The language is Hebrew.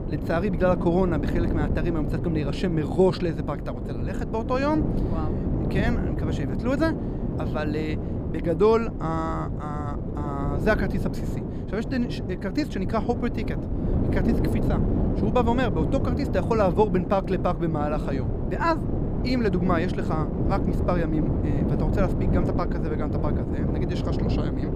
לצערי, בגלל הקורונה, בחלק מהאתרים היום צריך גם להירשם מראש לאיזה פארק אתה רוצה ללכת באותו יום. וואו. כן, אני מקווה שיבטלו את זה. אבל uh, בגדול, uh, uh, uh, זה הכרטיס הבסיסי. עכשיו, יש די, ש- כרטיס שנקרא Hope for Ticket, כרטיס קפיצה. שהוא בא ואומר, באותו כרטיס אתה יכול לעבור בין פארק לפארק במהלך היום. ואז, אם לדוגמה יש לך רק מספר ימים, uh, ואתה רוצה להספיק גם את הפארק הזה וגם את הפארק הזה, נגיד יש לך שלושה ימים.